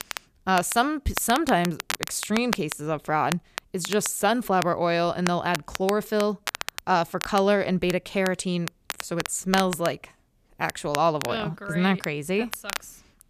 Uh, some sometimes extreme cases of fraud is just sunflower oil, and they'll add chlorophyll uh, for color and beta carotene, so it smells like actual olive oil. Oh, great. Isn't that crazy? That